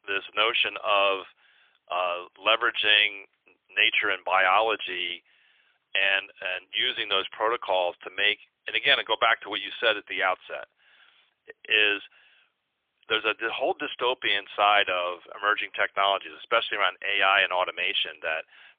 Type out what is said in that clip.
this notion of uh, leveraging nature and biology and, and using those protocols to make, and again, and go back to what you said at the outset, is there's a d- whole dystopian side of emerging technologies, especially around AI and automation that,